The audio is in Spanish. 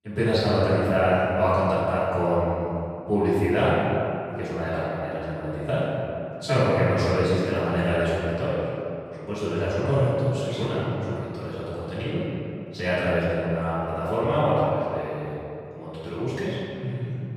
Empiezas a localizar o a contactar con publicidad, que es una de las maneras de monetizar. Sí. Claro, porque no solo existe la manera de suscriptores. Por supuesto, esa es una. Esa es sí, una, sí. ¿no? Suscriptores a tu contenido. Sea a través de una plataforma o a través de como tú te lo busques. Uh-huh.